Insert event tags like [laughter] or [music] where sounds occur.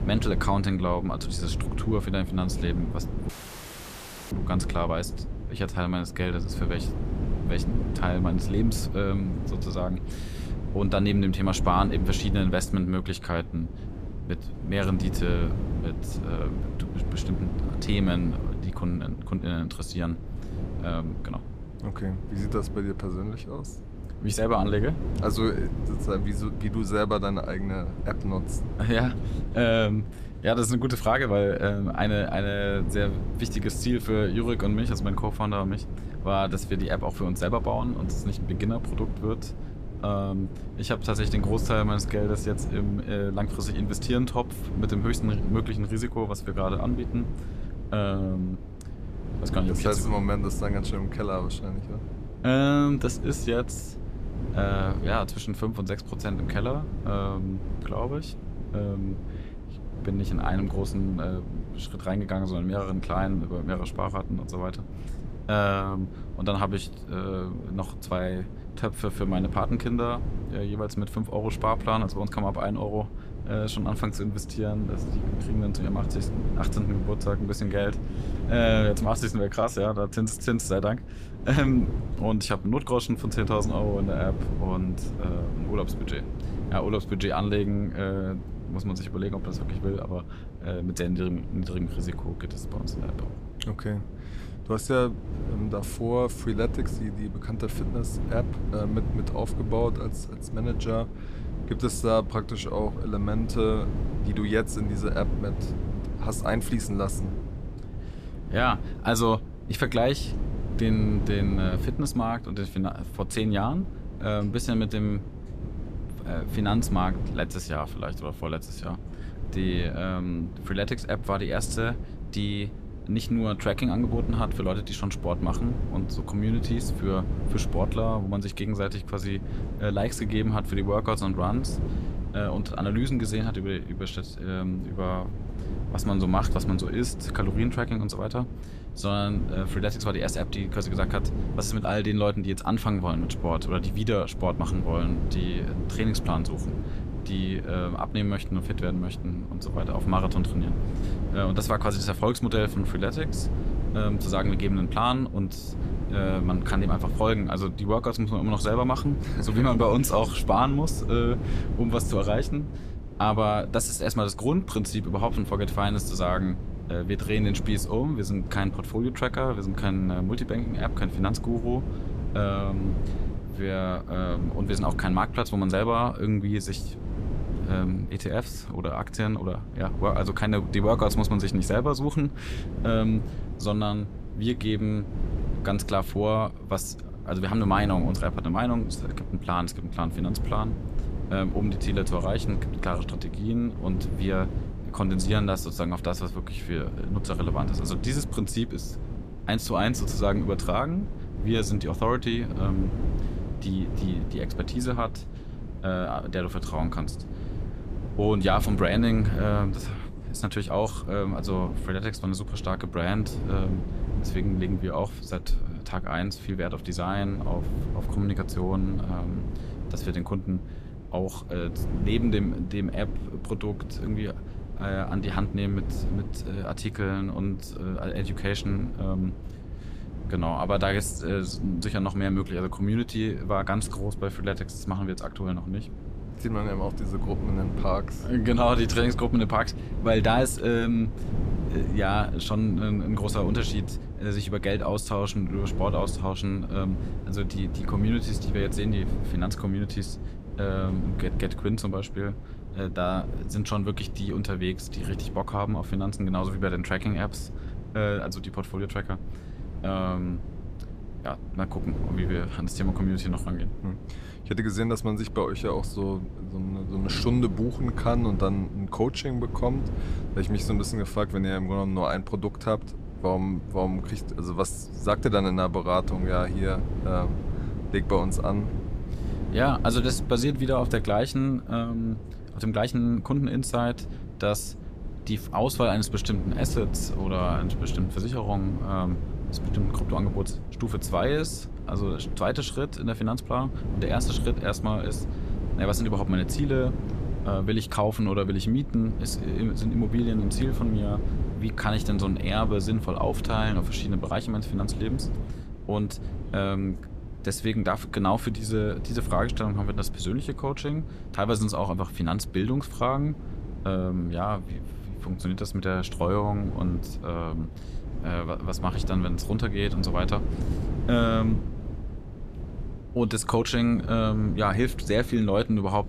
Mental Accounting glauben, also diese Struktur für dein Finanzleben, was wo du ganz klar weißt, welcher Teil meines Geldes ist für welchen, welchen Teil meines Lebens ähm, sozusagen. Und dann neben dem Thema Sparen eben verschiedene Investmentmöglichkeiten mit mehr Rendite, mit, äh, mit bestimmten Themen, die Kunden, Kunden interessieren, ähm, genau. Okay, wie sieht das bei dir persönlich aus? Wie ich selber anlege? Also sozusagen, wie, so, wie du selber deine eigene App nutzt. [laughs] ja, ähm, ja das ist eine gute Frage, weil ähm, eine eine sehr wichtiges Ziel für Jurik und mich, also mein Co-Founder und mich, war, dass wir die App auch für uns selber bauen und es nicht ein Beginner Produkt wird. Ähm, ich habe tatsächlich den Großteil meines Geldes jetzt im äh, langfristig investieren Topf mit dem höchsten r- möglichen Risiko, was wir gerade anbieten. Ähm, ich weiß gar nicht, ob Das heißt ich das ist im gut. Moment das ist dann ganz schön im Keller wahrscheinlich, oder? Ähm, das ist jetzt. Äh, ja, zwischen 5 und 6 Prozent im Keller, ähm, glaube ich. Ähm, ich bin nicht in einem großen äh, Schritt reingegangen, sondern in mehreren kleinen, über mehrere Sparraten und so weiter. Ähm, und dann habe ich äh, noch zwei Töpfe für meine Patenkinder, ja, jeweils mit 5 Euro Sparplan. Also bei uns kann man ab 1 Euro äh, schon anfangen zu investieren. Dass die kriegen dann zu ihrem 80. 18. Geburtstag ein bisschen Geld. Jetzt äh, es 80. wäre krass, ja, da Zins Zins, sei Dank. Ähm, und ich habe ein Notgroschen von 10.000 Euro in der App und äh, ein Urlaubsbudget. Ja, Urlaubsbudget anlegen, äh, muss man sich überlegen, ob man das wirklich will, aber äh, mit sehr niedrigem Risiko geht es bei uns in der App auch. Okay. Du hast ja ähm, davor Freeletics, die, die bekannte Fitness-App, äh, mit, mit aufgebaut als, als Manager. Gibt es da praktisch auch Elemente, die du jetzt in diese App mit, mit hast einfließen lassen? Ja, also ich vergleiche den, den äh, Fitnessmarkt und den fin- vor zehn Jahren, ein äh, bisschen mit dem äh, Finanzmarkt letztes Jahr vielleicht oder vorletztes Jahr. Die ähm, Freeletics-App war die erste, die nicht nur Tracking angeboten hat für Leute, die schon Sport machen und so Communities für für Sportler, wo man sich gegenseitig quasi äh, Likes gegeben hat für die Workouts und Runs äh, und Analysen gesehen hat über, über, äh, über was man so macht, was man so isst, Kalorientracking und so weiter. Sondern äh, Freeletics war die erste App, die quasi gesagt hat, was ist mit all den Leuten, die jetzt anfangen wollen mit Sport oder die wieder Sport machen wollen, die einen Trainingsplan suchen, die äh, abnehmen möchten und fit werden möchten und so weiter auf Marathon trainieren. Äh, und das war quasi das Erfolgsmodell von Freeletics, äh, zu sagen, wir geben einen Plan und äh, man kann dem einfach folgen. Also die Workouts muss man immer noch selber machen, [laughs] so wie man bei uns auch sparen muss, äh, um was zu erreichen. Aber das ist erstmal das Grundprinzip überhaupt von Forget Fine, ist zu sagen, wir drehen den Spieß um, wir sind kein Portfolio-Tracker, wir sind kein Multibanking-App, kein Finanzguru wir, und wir sind auch kein Marktplatz, wo man selber irgendwie sich ETFs oder Aktien oder, ja, also keine, die Workouts muss man sich nicht selber suchen, sondern wir geben ganz klar vor, was, also wir haben eine Meinung, unsere App hat eine Meinung, es gibt einen Plan, es gibt einen Plan, einen Finanzplan, um die Ziele zu erreichen, es gibt klare Strategien und wir kondensieren das sozusagen auf das, was wirklich für Nutzer relevant ist. Also dieses Prinzip ist eins zu eins sozusagen übertragen. Wir sind die Authority, ähm, die die die Expertise hat, äh, der du vertrauen kannst. Und ja, vom Branding, äh, das ist natürlich auch. Äh, also Freeletics war eine super starke Brand, äh, deswegen legen wir auch seit Tag eins viel Wert auf Design, auf auf Kommunikation, äh, dass wir den Kunden auch äh, neben dem dem App Produkt irgendwie an die Hand nehmen mit, mit äh, Artikeln und äh, Education. Ähm, genau, aber da ist äh, sicher noch mehr möglich. Also Community war ganz groß bei Freeletics. das machen wir jetzt aktuell noch nicht. sieht man eben auch diese Gruppen in den Parks? Genau, die Trainingsgruppen in den Parks, weil da ist ähm, äh, ja schon ein, ein großer Unterschied. Äh, sich über Geld austauschen, über Sport austauschen. Ähm, also die, die Communities, die wir jetzt sehen, die Finanzcommunities, ähm, Get Get Quinn zum Beispiel, äh, da sind schon wirklich die unterwegs, die richtig Bock haben auf Finanzen, genauso wie bei den Tracking Apps, äh, also die Portfolio Tracker. Ähm, ja, mal gucken, wie wir an das Thema Community noch rangehen. Hm. Ich hätte gesehen, dass man sich bei euch ja auch so so eine, so eine Stunde buchen kann und dann ein Coaching bekommt. Da ich mich so ein bisschen gefragt, wenn ihr im Grunde genommen nur ein Produkt habt, warum warum kriegt, also was sagt ihr dann in der Beratung? Ja, hier äh, legt bei uns an. Ja, also das basiert wieder auf der gleichen, ähm auf dem gleichen Kundeninsight, dass die Auswahl eines bestimmten Assets oder eines bestimmten Versicherung, ähm, eines bestimmten Kryptoangebots Stufe 2 ist. Also der zweite Schritt in der Finanzplanung. Und der erste Schritt erstmal ist, naja, was sind überhaupt meine Ziele? Äh, will ich kaufen oder will ich mieten? Ist, sind Immobilien ein Ziel von mir? Wie kann ich denn so ein Erbe sinnvoll aufteilen auf verschiedene Bereiche meines Finanzlebens? Und ähm, Deswegen darf genau für diese, diese Fragestellung haben wir das persönliche Coaching. Teilweise sind es auch einfach Finanzbildungsfragen. Ähm, ja, wie, wie funktioniert das mit der Streuung und ähm, äh, was mache ich dann, wenn es runtergeht und so weiter. Ähm, und das Coaching ähm, ja, hilft sehr vielen Leuten